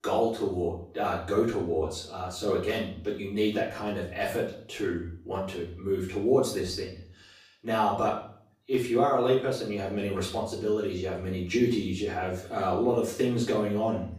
goal to uh, go towards. Uh, so again, but you need that kind of effort to want to move towards this thing. Now, but. If you are a layperson, you have many responsibilities. You have many duties. You have a lot of things going on.